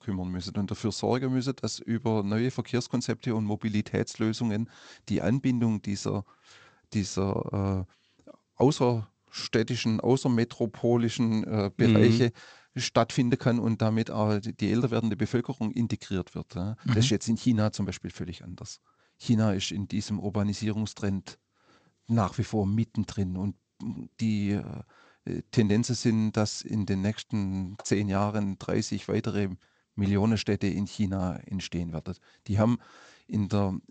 kümmern müssen und dafür sorgen müssen, dass über neue Verkehrskonzepte und Mobilitätslösungen die Anbindung dieser, dieser, äh, außerstädtischen, außermetropolischen, äh, Bereiche mhm stattfinden kann und damit auch die, die älter werdende Bevölkerung integriert wird. Ne? Mhm. Das ist jetzt in China zum Beispiel völlig anders. China ist in diesem Urbanisierungstrend nach wie vor mittendrin. Und die äh, Tendenzen sind, dass in den nächsten zehn Jahren 30 weitere Millionen Städte in China entstehen werden. Die haben in der